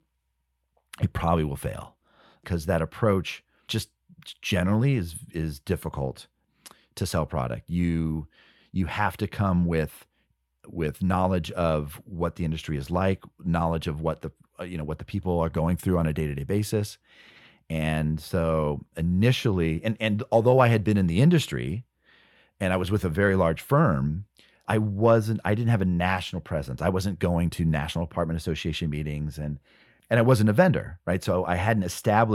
it probably will fail because that approach just generally is is difficult to sell product. You. You have to come with, with knowledge of what the industry is like, knowledge of what the, you know what the people are going through on a day to day basis. And so initially, and, and although I had been in the industry and I was with a very large firm, I wasn't I didn't have a national presence. I wasn't going to national apartment association meetings and and I wasn't a vendor, right? So I hadn't